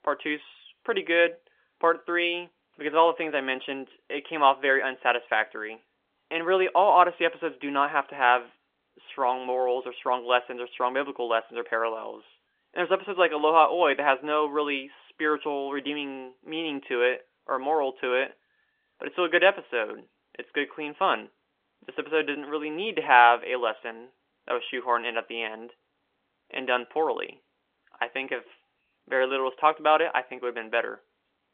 Part two's pretty good. Part three, because of all the things I mentioned, it came off very unsatisfactory. And really, all Odyssey episodes do not have to have strong morals or strong lessons or strong biblical lessons or parallels. And there's episodes like Aloha Oi that has no really spiritual, redeeming meaning to it or moral to it, but it's still a good episode. It's good, clean, fun. This episode didn't really need to have a lesson that was shoehorned in at the end and done poorly. I think if very little was talked about it, I think it would have been better.